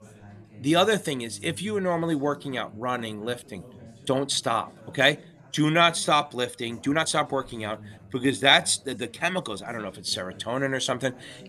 The other thing is if you are normally working out, running, lifting, don't stop. Okay. Do not stop lifting. Do not stop working out because that's the, the chemicals. I don't know if it's serotonin or something,